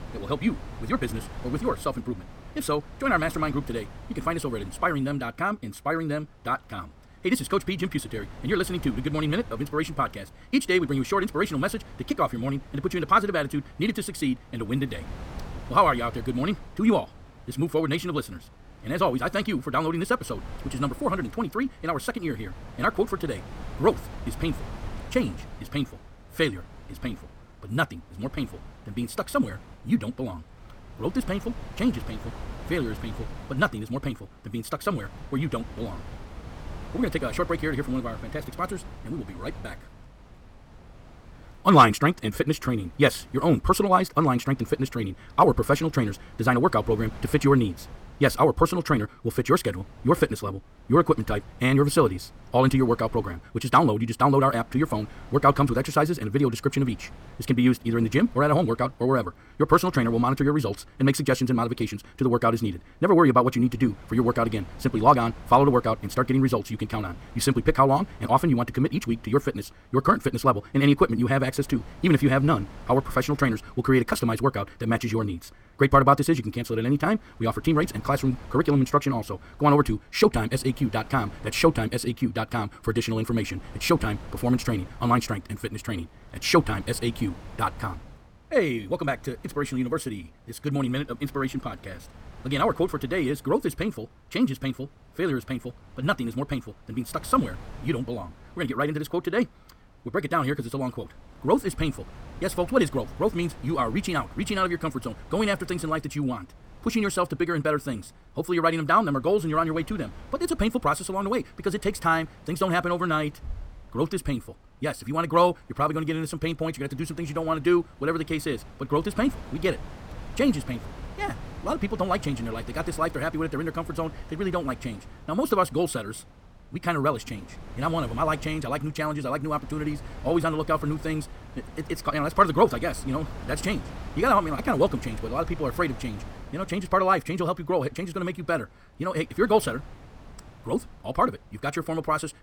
that will help you with your business or with your self-improvement? If so, join our mastermind group today. You can find us over at inspiringthem.com, inspiringthem.com. Hey, this is Coach P. Jim Pusateri, and you're listening to the Good Morning Minute of Inspiration podcast. Each day, we bring you a short inspirational message to kick off your morning and to put you in the positive attitude needed to succeed and to win the day. Well, how are you out there? Good morning to you all, this move forward nation of listeners. And as always, I thank you for downloading this episode, which is number 423 in our second year here. And our quote for today: Growth is painful change is painful failure is painful but nothing is more painful than being stuck somewhere you don't belong growth is painful change is painful failure is painful but nothing is more painful than being stuck somewhere where you don't belong. well we're going to take a short break here to hear from one of our fantastic sponsors and we will be right back. Online strength and fitness training. Yes, your own personalized online strength and fitness training. Our professional trainers design a workout program to fit your needs. Yes, our personal trainer will fit your schedule, your fitness level, your equipment type, and your facilities all into your workout program, which is download. You just download our app to your phone. Workout comes with exercises and a video description of each. This can be used either in the gym or at a home workout or wherever. Your personal trainer will monitor your results and make suggestions and modifications to the workout as needed. Never worry about what you need to do for your workout again. Simply log on, follow the workout, and start getting results you can count on. You simply pick how long and often you want to commit each week to your fitness, your current fitness level, and any equipment you have access to, even if you have none. Our professional trainers will create a customized workout that matches your needs. Great part about this is you can cancel it at any time. We offer team rates and classroom curriculum instruction also. Go on over to ShowtimeSAQ.com. That's ShowtimeSAQ.com for additional information. It's Showtime Performance Training, Online Strength and Fitness Training at ShowtimeSAQ.com. Hey, welcome back to Inspirational University, this good morning minute of inspiration podcast. Again, our quote for today is Growth is painful, change is painful, failure is painful, but nothing is more painful than being stuck somewhere you don't belong. We're going to get right into this quote today. We'll break it down here because it's a long quote. Growth is painful. Yes, folks, what is growth? Growth means you are reaching out, reaching out of your comfort zone, going after things in life that you want, pushing yourself to bigger and better things. Hopefully, you're writing them down, them are goals, and you're on your way to them. But it's a painful process along the way because it takes time. Things don't happen overnight. Growth is painful. Yes, if you want to grow, you're probably going to get into some pain points. You're going to have to do some things you don't want to do, whatever the case is. But growth is painful. We get it. Change is painful. Yeah, a lot of people don't like change in their life. They got this life, they're happy with it, they're in their comfort zone. They really don't like change. Now, most of us goal setters, we kind of relish change, and I'm one of them. I like change. I like new challenges. I like new opportunities. Always on the lookout for new things. It, it, it's you know that's part of the growth, I guess. You know that's change. You gotta you know I kind of welcome change, but a lot of people are afraid of change. You know, change is part of life. Change will help you grow. Change is going to make you better. You know, hey, if you're a goal setter, growth, all part of it. You've got your formal process.